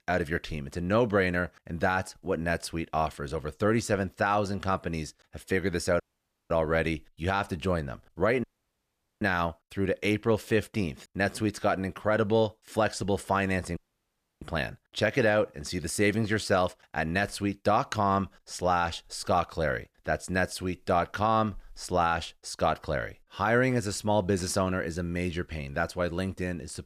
out of your team. It's a no-brainer and that's what NetSuite offers. Over 37,000 companies have figured this out already. You have to join them right now through to April 15th. NetSuite's got an incredible flexible financing plan. Check it out and see the savings yourself at netsuite.com slash Clary. That's netsuite.com Slash Scott Clary. Hiring as a small business owner is a major pain. That's why LinkedIn is